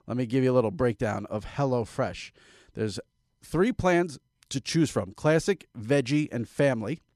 let me give you a little breakdown of hello fresh there's three plans to choose from classic veggie and family